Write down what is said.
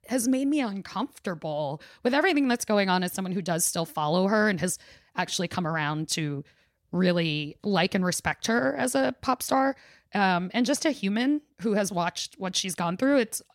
has made me uncomfortable with everything that's going on as someone who does still follow her and has actually come around to really like and respect her as a pop star um, and just a human who has watched what she's gone through it's